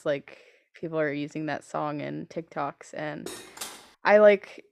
like people are using that song in tiktoks and i